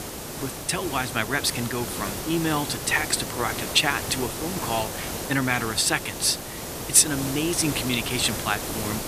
With TellWise, my reps can go from email to text to proactive chat to a phone call in a matter of seconds. It's an amazing communication platform,